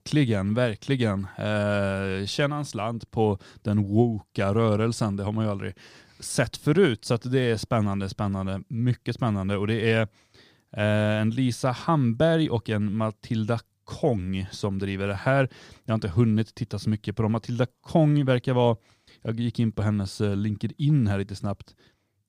verkligen. Tjena eh, en slant på den woka rörelsen. Det har man ju aldrig sett förut. Så att det är spännande, spännande, mycket spännande. Och det är eh, en Lisa Hamberg och en Matilda Kong som driver det här. Jag har inte hunnit titta så mycket på dem. Matilda Kong verkar vara, jag gick in på hennes LinkedIn In här lite snabbt.